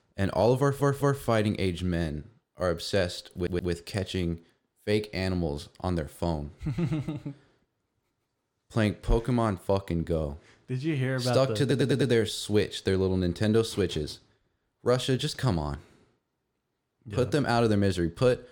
and all of our fighting age men are obsessed with catching fake animals on their phone. playing Pokemon fucking Go. Did you hear about stuck the- to their switch, their little Nintendo Switches? Russia, just come on. Yeah. Put them out of their misery. Put